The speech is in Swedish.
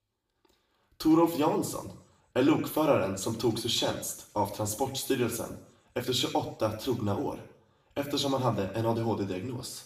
Torolf Jansson är lokföraren som togs ur tjänst av Transportstyrelsen efter 28 trogna år eftersom han hade en adhd-diagnos